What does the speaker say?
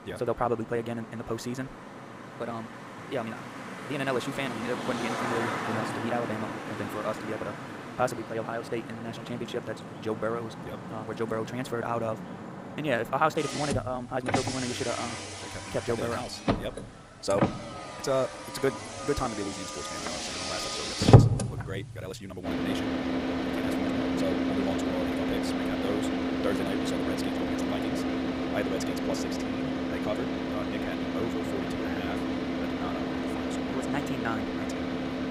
Yeah. So they'll probably play again in, in the postseason. But um, yeah. I mean, I, being an LSU fan, I mean it wouldn't be anything greater than us to beat Alabama. And then for us to be able to possibly play Ohio State in the national championship, that's Joe Burrow's. Yep. Uh, where Joe Burrow transferred out of, and yeah, if Ohio State, if you wanted a um, Heisman Trophy winner, you should have. Uh, should have kept, kept kept Joe kept Burrow. It yep. So it's a it's a good good time to be a Louisiana sports fan. I know I was saying it on the last episode. We got the Saints looking great. You Got LSU number one in the nation. I mean, you can't ask for much more. So we'll move on to our NFL picks. Recap those. Thursday night, we saw the Redskins go up against the Vikings. I had the Redskins plus 16. They covered. Uh, Nick had the over 42.5. That did not. I don't know what the final score was. It was